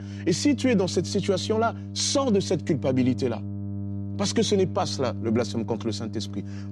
Et si tu es dans cette situation-là, sors de cette culpabilité-là. Parce que ce n'est pas cela, le blasphème contre le Saint-Esprit.